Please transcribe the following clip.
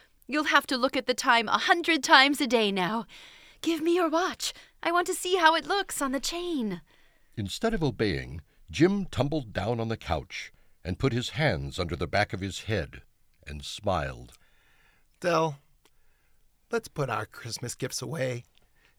You'll have to look at the time a hundred times a day now. Give me your watch. I want to see how it looks on the chain. Instead of obeying, Jim tumbled down on the couch and put his hands under the back of his head and smiled. Del, let's put our Christmas gifts away